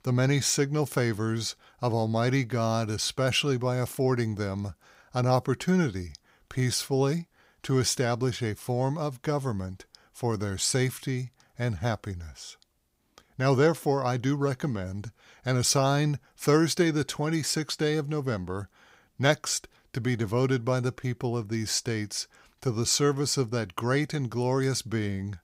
the many signal favors of almighty god especially by affording them an opportunity peacefully to establish a form of government for their safety and happiness now therefore i do recommend and assign Thursday, the 26th day of November, next to be devoted by the people of these states to the service of that great and glorious being,